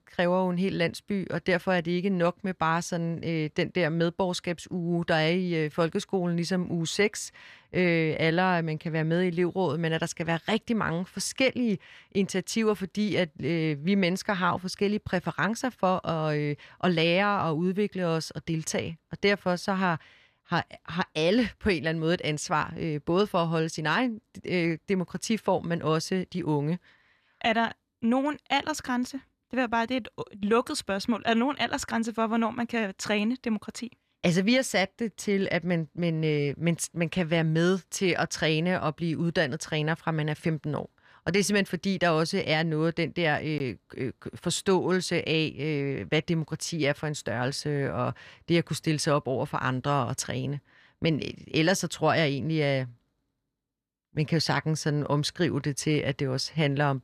kræver jo en hel landsby, og derfor er det ikke nok med bare sådan øh, den der medborgerskabsuge, der er i øh, folkeskolen, ligesom uge 6, eller øh, man kan være med i elevrådet, men at der skal være rigtig mange forskellige initiativer, fordi at øh, vi mennesker har jo forskellige præferencer for at, øh, at lære og udvikle os og deltage, og derfor så har har alle på en eller anden måde et ansvar, både for at holde sin egen demokratiform, men også de unge. Er der nogen aldersgrænse? Det, bare, det er bare bare et lukket spørgsmål. Er der nogen aldersgrænse for, hvornår man kan træne demokrati? Altså vi har sat det til, at man, man, man, man kan være med til at træne og blive uddannet træner, fra man er 15 år. Og det er simpelthen fordi, der også er noget den der øh, øh, forståelse af, øh, hvad demokrati er for en størrelse, og det at kunne stille sig op over for andre og træne. Men ellers så tror jeg egentlig, at man kan jo sagtens sådan omskrive det til, at det også handler om